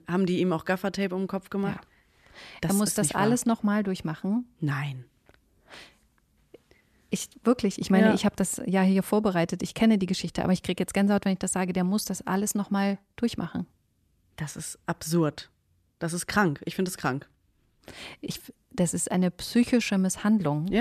Haben die ihm auch Gaffertape um den Kopf gemacht? Ja. Er muss das alles wahr. noch mal durchmachen. Nein. Ich wirklich, ich meine, ja. ich habe das ja hier vorbereitet, ich kenne die Geschichte, aber ich kriege jetzt Gänsehaut, wenn ich das sage, der muss das alles nochmal durchmachen. Das ist absurd. Das ist krank, ich finde es krank. Ich das ist eine psychische Misshandlung.